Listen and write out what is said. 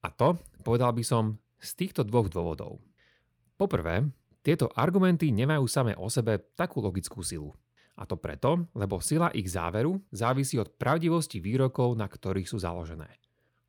A to povedal by som z týchto dvoch dôvodov. Poprvé, tieto argumenty nemajú same o sebe takú logickú silu. A to preto, lebo sila ich záveru závisí od pravdivosti výrokov, na ktorých sú založené.